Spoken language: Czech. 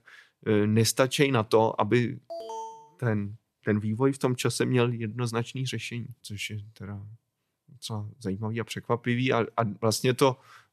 nestačí na to, aby ten, ten vývoj v tom čase měl jednoznačný řešení, což je teda co zajímavý a překvapivý a, a vlastně to